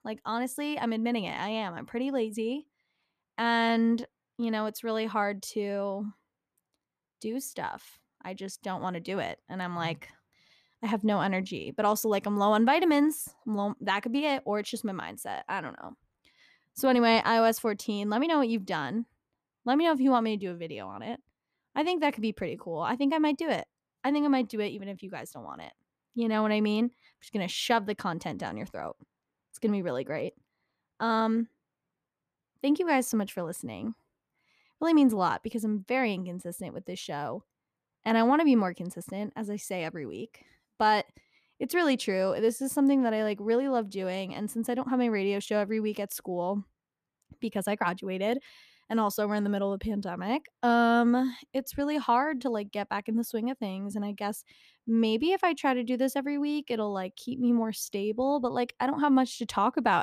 Like, honestly, I'm admitting it. I am. I'm pretty lazy. And, you know, it's really hard to do stuff. I just don't want to do it. And I'm like, I have no energy. But also, like, I'm low on vitamins. I'm low, that could be it. Or it's just my mindset. I don't know. So, anyway, iOS 14, let me know what you've done. Let me know if you want me to do a video on it. I think that could be pretty cool. I think I might do it. I think I might do it even if you guys don't want it you know what i mean? i'm just going to shove the content down your throat. It's going to be really great. Um thank you guys so much for listening. It really means a lot because i'm very inconsistent with this show. And i want to be more consistent as i say every week. But it's really true. This is something that i like really love doing and since i don't have my radio show every week at school because i graduated and also we're in the middle of a pandemic. Um it's really hard to like get back in the swing of things and I guess maybe if I try to do this every week it'll like keep me more stable but like I don't have much to talk